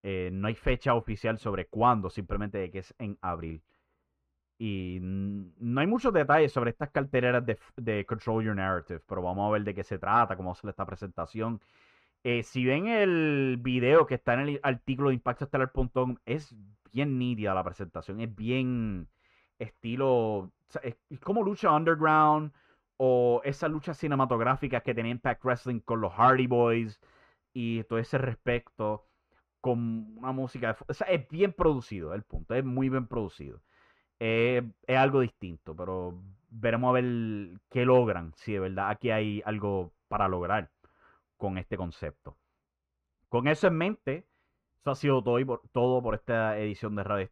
Eh, no hay fecha oficial sobre cuándo, simplemente de que es en abril. Y n- no hay muchos detalles sobre estas cartereras de, f- de Control Your Narrative, pero vamos a ver de qué se trata, cómo va a ser esta presentación. Eh, si ven el video que está en el artículo de el punto es bien nítida la presentación, es bien estilo... O sea, es como lucha underground o esa lucha cinematográfica que tenía Impact Wrestling con los Hardy Boys y todo ese respecto. Con una música de. O sea, es bien producido el punto, es muy bien producido. Eh, es algo distinto, pero veremos a ver qué logran. Si de verdad aquí hay algo para lograr con este concepto. Con eso en mente, eso ha sido todo, y por, todo por esta edición de Radio